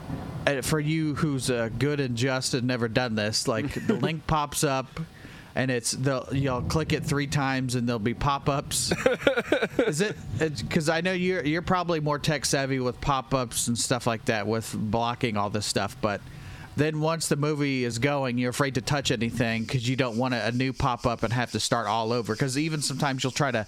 for you who's uh, good and just and never done this like the link pops up and it's they you'll click it three times and there'll be pop-ups is it because i know you're you're probably more tech savvy with pop-ups and stuff like that with blocking all this stuff but then once the movie is going you're afraid to touch anything cuz you don't want a, a new pop up and have to start all over cuz even sometimes you'll try to